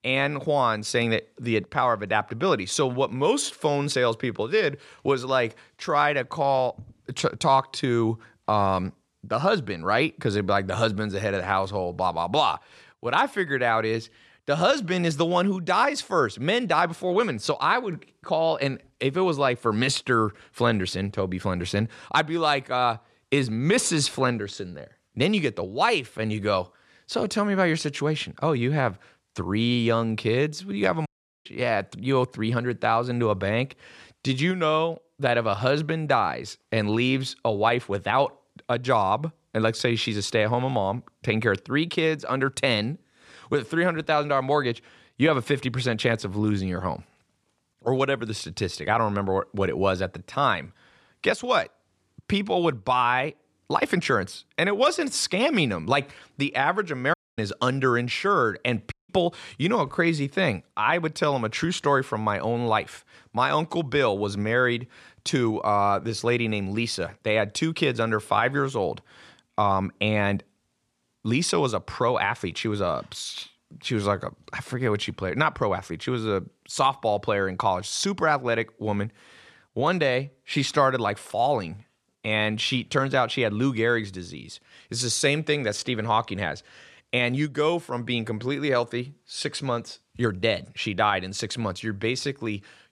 and Juan, saying that the power of adaptability. So what most phone salespeople did was like try to call, t- talk to. Um, the husband, right? Because they be like the husband's ahead the of the household, blah blah blah. What I figured out is the husband is the one who dies first. Men die before women, so I would call and if it was like for Mister Flenderson, Toby Flenderson, I'd be like, uh, "Is Mrs. Flenderson there?" Then you get the wife and you go, "So tell me about your situation." Oh, you have three young kids. You have a mortgage. Yeah, you owe three hundred thousand to a bank. Did you know that if a husband dies and leaves a wife without a job, and let's say she's a stay at home mom taking care of three kids under 10 with a $300,000 mortgage, you have a 50% chance of losing your home or whatever the statistic. I don't remember what it was at the time. Guess what? People would buy life insurance and it wasn't scamming them. Like the average American is underinsured, and people, you know, a crazy thing. I would tell them a true story from my own life. My uncle Bill was married. To uh, this lady named Lisa, they had two kids under five years old, um, and Lisa was a pro athlete. She was a she was like a I forget what she played. Not pro athlete. She was a softball player in college. Super athletic woman. One day she started like falling, and she turns out she had Lou Gehrig's disease. It's the same thing that Stephen Hawking has. And you go from being completely healthy six months, you're dead. She died in six months. You're basically.